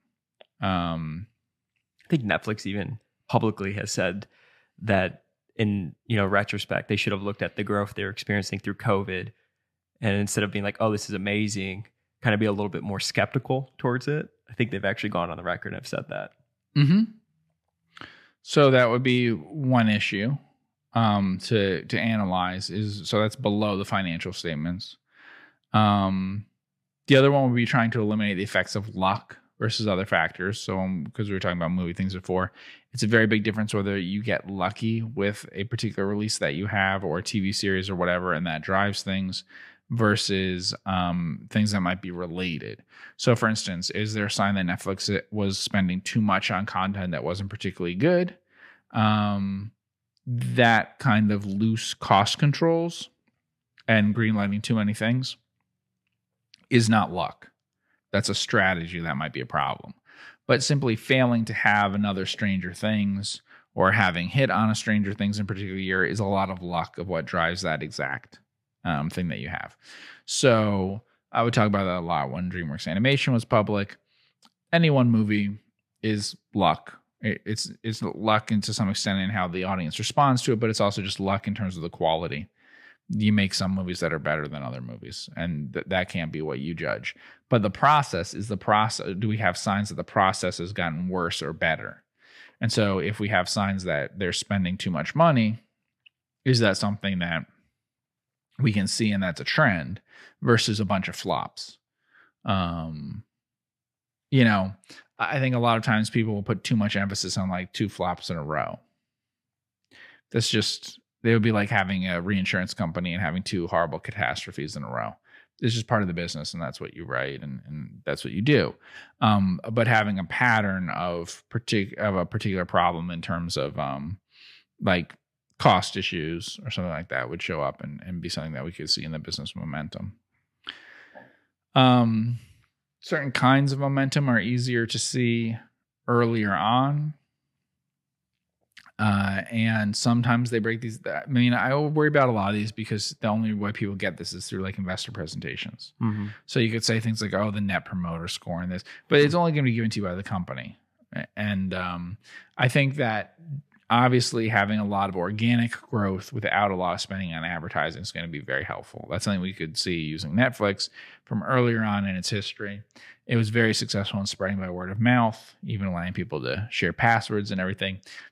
Um, I think Netflix even publicly has said that in you know retrospect, they should have looked at the growth they're experiencing through COVID, and instead of being like, "Oh, this is amazing," kind of be a little bit more skeptical towards it. I think they've actually gone on the record and have said that. Mm-hmm. So that would be one issue. Um, to to analyze is so that's below the financial statements. Um, the other one would be trying to eliminate the effects of luck versus other factors. So because um, we were talking about movie things before, it's a very big difference whether you get lucky with a particular release that you have or a TV series or whatever, and that drives things versus um things that might be related. So for instance, is there a sign that Netflix was spending too much on content that wasn't particularly good? Um. That kind of loose cost controls and green lighting too many things is not luck. That's a strategy that might be a problem. But simply failing to have another Stranger Things or having hit on a Stranger Things in particular year is a lot of luck of what drives that exact um, thing that you have. So I would talk about that a lot when DreamWorks Animation was public. Any one movie is luck it's it's luck and to some extent in how the audience responds to it, but it's also just luck in terms of the quality you make some movies that are better than other movies, and that that can't be what you judge but the process is the process- do we have signs that the process has gotten worse or better and so if we have signs that they're spending too much money, is that something that we can see and that's a trend versus a bunch of flops um you know, I think a lot of times people will put too much emphasis on like two flops in a row. That's just they would be like having a reinsurance company and having two horrible catastrophes in a row. It's just part of the business, and that's what you write and, and that's what you do. Um, but having a pattern of partic- of a particular problem in terms of um, like cost issues or something like that would show up and and be something that we could see in the business momentum. Um. Certain kinds of momentum are easier to see earlier on. Uh, and sometimes they break these. I mean, I will worry about a lot of these because the only way people get this is through like investor presentations. Mm-hmm. So you could say things like, oh, the net promoter score and this, but mm-hmm. it's only going to be given to you by the company. And um, I think that. Obviously, having a lot of organic growth without a lot of spending on advertising is going to be very helpful. That's something we could see using Netflix from earlier on in its history. It was very successful in spreading by word of mouth, even allowing people to share passwords and everything.